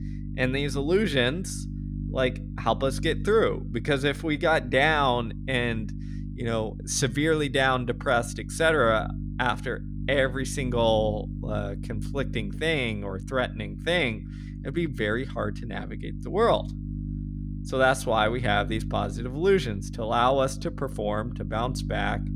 and these illusions like help us get through because if we got down and you know severely down depressed etc after every single uh, conflicting thing or threatening thing it'd be very hard to navigate the world so that's why we have these positive illusions to allow us to perform to bounce back